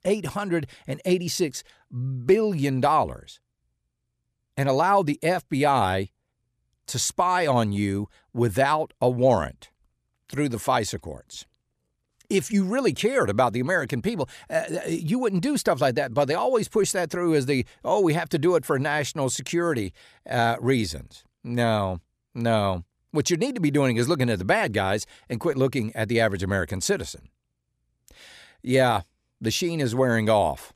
886 billion dollars and allowed the fbi to spy on you without a warrant through the fisa courts if you really cared about the American people, uh, you wouldn't do stuff like that. But they always push that through as the oh, we have to do it for national security uh, reasons. No, no. What you need to be doing is looking at the bad guys and quit looking at the average American citizen. Yeah, the sheen is wearing off